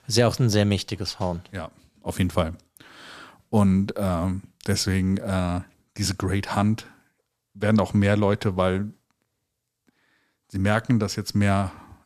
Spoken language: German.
Sehr ja auch ein sehr mächtiges Horn. Ja, auf jeden Fall. Und äh, deswegen, äh, diese Great Hunt werden auch mehr Leute, weil... Sie merken, dass jetzt mehr